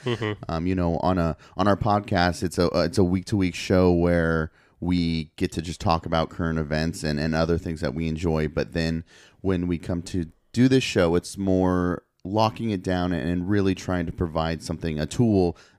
mm-hmm. um, you know on a on our podcast it's a, a it's a week to week show where we get to just talk about current events and and other things that we enjoy but then when we come to do this show it's more Locking it down and really trying to provide something—a